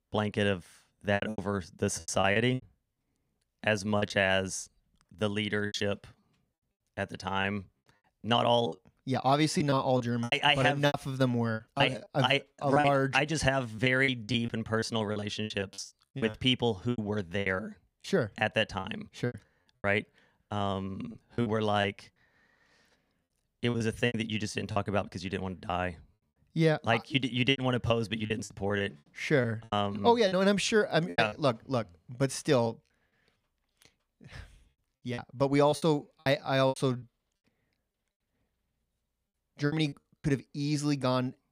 blanket of that over the society as much as the leadership at the time. Not all Yeah, obviously not all German I, I but have, enough of them were a, I a, I a large... right, I just have very deep and personal relationships yeah. with people who were there. Sure. At that time, sure. Right, um, who were like? It was a thing that you just didn't talk about because you didn't want to die. Yeah, like uh, you d- you didn't want to pose, but you didn't support it. Sure. Um, oh yeah, no, and I'm sure. I'm, yeah. I Yeah. Look, look, but still, yeah. But we also, I, I also, Germany could have easily gone